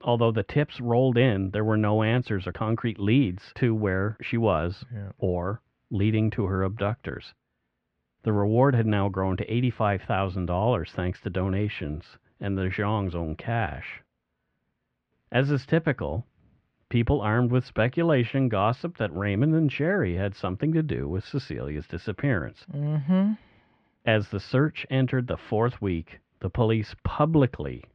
Although the tips rolled in, there were no answers or concrete leads to where she was yeah. or leading to her abductors. The reward had now grown to eighty-five thousand dollars, thanks to donations and the Zhangs' own cash. As is typical, people armed with speculation gossiped that Raymond and Cherry had something to do with Cecilia's disappearance. Mm-hmm. As the search entered the fourth week, the police publicly